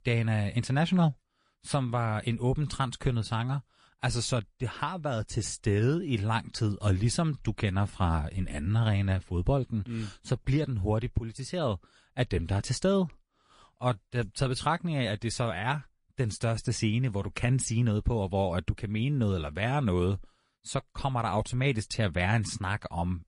Dana International Som var en åben transkønnet sanger Altså så Det har været til stede i lang tid Og ligesom du kender fra en anden arena Fodbolden mm. Så bliver den hurtigt politiseret Af dem der er til stede Og der tager betragtning af at det så er den største scene, hvor du kan sige noget på, og hvor at du kan mene noget eller være noget, så kommer der automatisk til at være en snak om,